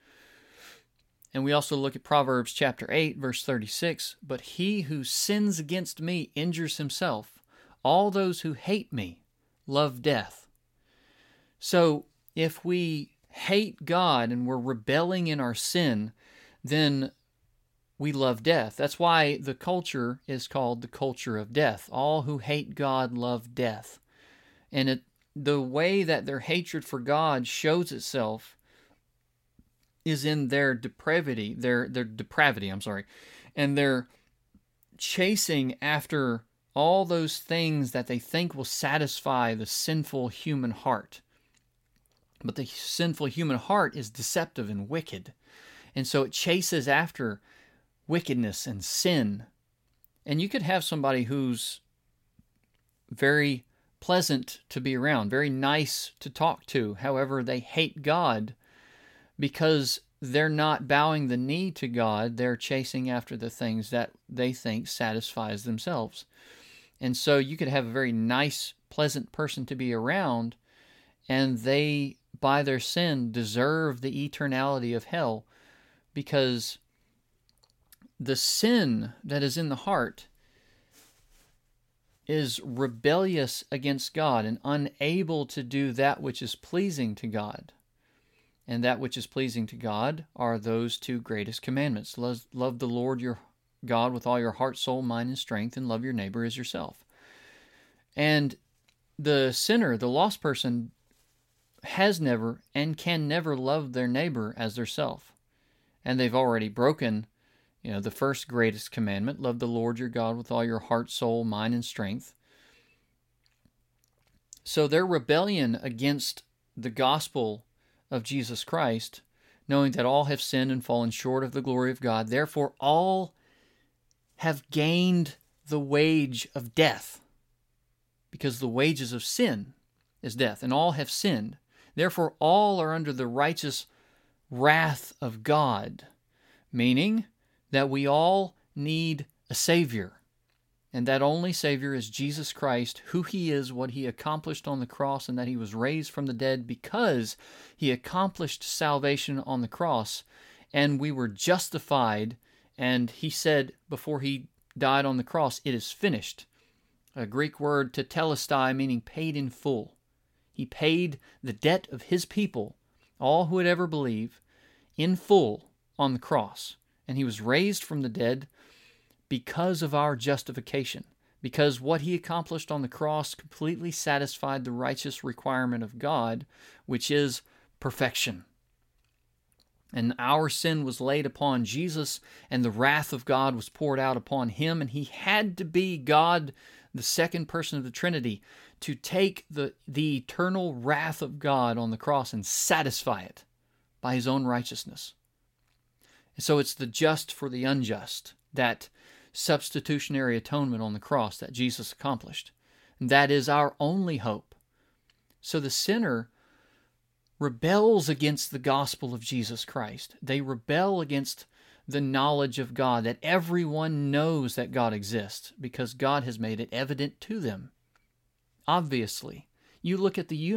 and we also look at proverbs chapter 8 verse 36 but he who sins against me injures himself all those who hate me love death so if we Hate God and we're rebelling in our sin, then we love death. That's why the culture is called the culture of death. All who hate God love death, and the way that their hatred for God shows itself is in their depravity. Their their depravity. I'm sorry, and they're chasing after all those things that they think will satisfy the sinful human heart but the sinful human heart is deceptive and wicked and so it chases after wickedness and sin and you could have somebody who's very pleasant to be around very nice to talk to however they hate god because they're not bowing the knee to god they're chasing after the things that they think satisfies themselves and so you could have a very nice pleasant person to be around and they by their sin deserve the eternality of hell because the sin that is in the heart is rebellious against god and unable to do that which is pleasing to god and that which is pleasing to god are those two greatest commandments love, love the lord your god with all your heart soul mind and strength and love your neighbor as yourself and the sinner the lost person has never and can never love their neighbor as their self. And they've already broken you know, the first greatest commandment love the Lord your God with all your heart, soul, mind, and strength. So their rebellion against the gospel of Jesus Christ, knowing that all have sinned and fallen short of the glory of God, therefore all have gained the wage of death, because the wages of sin is death, and all have sinned therefore all are under the righteous wrath of god meaning that we all need a savior and that only savior is jesus christ who he is what he accomplished on the cross and that he was raised from the dead because he accomplished salvation on the cross and we were justified and he said before he died on the cross it is finished a greek word tetelestai meaning paid in full he paid the debt of his people all who had ever believed in full on the cross and he was raised from the dead because of our justification because what he accomplished on the cross completely satisfied the righteous requirement of god which is perfection and our sin was laid upon jesus and the wrath of god was poured out upon him and he had to be god the second person of the trinity to take the, the eternal wrath of God on the cross and satisfy it by his own righteousness. And so it's the just for the unjust, that substitutionary atonement on the cross that Jesus accomplished. And that is our only hope. So the sinner rebels against the gospel of Jesus Christ. They rebel against the knowledge of God, that everyone knows that God exists because God has made it evident to them. Obviously, you look at the